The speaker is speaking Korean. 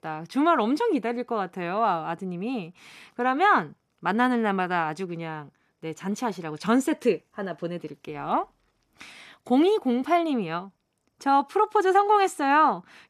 주말 엄청 기다릴 것 같아요. 아, 아드님이. 그러면 만나는 날마다 아주 그냥, 네, 잔치하시라고 전 세트 하나 보내드릴게요. 0208님이요. 저 프로포즈 성공했어요.